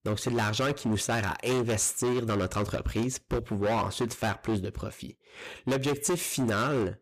donc c'est de l'argent qui nous sert à investir dans notre entreprise pour pouvoir ensuite faire plus de profits l'objectif final